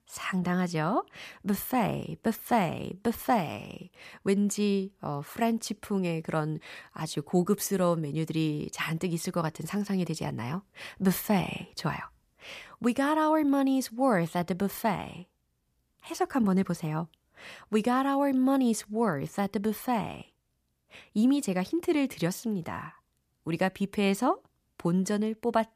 상당하죠. Buffet, buffet, buffet. 왠지 어, 프렌치풍의 그런 아주 고급스러운 메뉴들이 잔뜩 있을 것 같은 상상이 되지 않나요? Buffet 좋아요. We got our money's worth at the buffet. 해석 한번 해 보세요. We got our money's worth at the buffet. 이미 제가 힌트를 드렸습니다. 우리가 뷔페에서 본전을